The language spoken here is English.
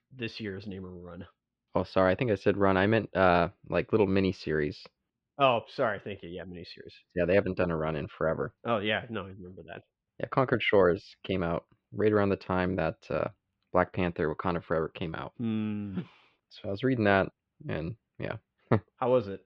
this year's name or run. Oh, sorry. I think I said run. I meant uh like little mini series. Oh, sorry. Thank you. Yeah, mini series. Yeah, they haven't done a run in forever. Oh, yeah. No, I remember that. Yeah, Conquered Shores came out right around the time that uh Black Panther Wakanda Forever came out. Mm. So I was reading that and yeah. How was it?